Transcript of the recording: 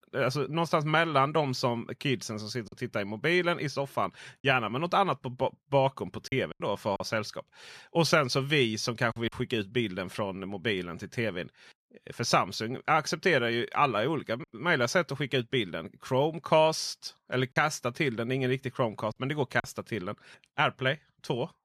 Alltså, någonstans mellan de som kidsen som sitter och tittar i mobilen i soffan. Gärna men något annat på, bakom på tvn då för att ha sällskap. Och sen så vi som kanske vill skicka ut bilden från mobilen till tvn. För Samsung accepterar ju alla olika möjliga sätt att skicka ut bilden. Chromecast eller kasta till den. Ingen riktig Chromecast men det går att kasta till den. Airplay två